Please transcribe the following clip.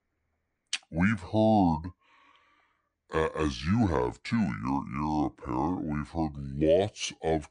We've heard as you have too you're you're a parent we've heard lots of